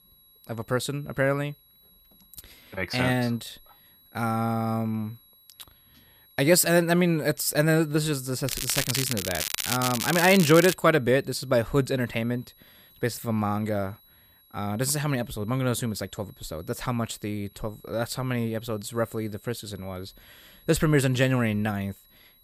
of a person, apparently. That makes and, sense. And, um, I guess and then, I mean it's and then this is the, the second season of that. Um, I mean I enjoyed it quite a bit. This is by Hood's Entertainment it's based of a manga. Uh doesn't how many episodes. I'm going to assume it's like 12 episodes. That's how much the 12 that's how many episodes roughly the first season was. This premieres on January 9th.